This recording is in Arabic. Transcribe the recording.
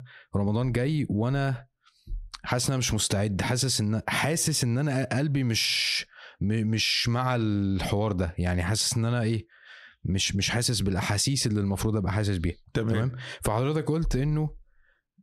رمضان جاي وانا حاسس ان انا مش مستعد، حاسس ان حاسس ان انا قلبي مش م... مش مع الحوار ده، يعني حاسس ان انا ايه؟ مش مش حاسس بالاحاسيس اللي المفروض ابقى حاسس بيها تمام. تمام فحضرتك قلت انه